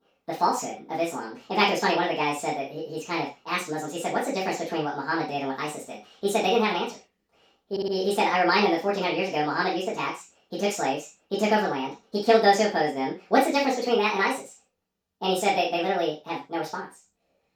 the falsehood of Islam. In fact, it was funny, one of the guys said that he, he's kind of asked Muslims, he said, What's the difference between what Muhammad did and what ISIS did? He said, They didn't have an answer. He, he said, I remind them that 1400 years ago, Muhammad used attacks, he took slaves, he took over land, he killed those who opposed them. What's the difference between that and ISIS? And he said, They, they literally have no response.